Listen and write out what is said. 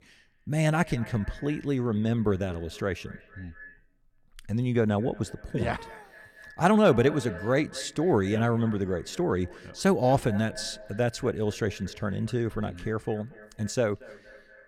"Man, I can completely remember that illustration," mm. and then you go, "Now, what was the point?" Yeah i don't know but it was a great story and i remember the great story yep. so often that's that's what illustrations turn into if we're not mm-hmm. careful and so